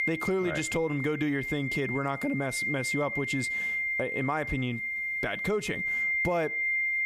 They clearly right. just told him, Go do your thing, kid. We're not going to mess, mess you up, which is, in my opinion, bad coaching. But